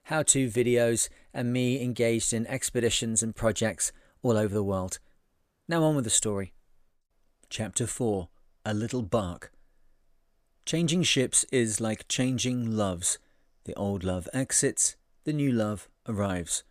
How to videos, and me engaged in expeditions and projects all over the world. Now on with the story. Chapter 4 A Little Bark Changing ships is like changing loves. The old love exits, the new love arrives.